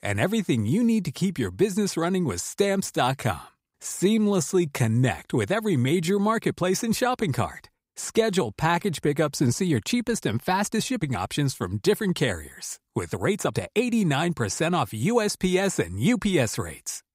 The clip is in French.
and everything you need to keep your business running with Stamps.com. Seamlessly connect with every major marketplace and shopping cart. Schedule package pickups and see your cheapest and fastest shipping options from different carriers, with rates up to 89% off USPS and UPS rates,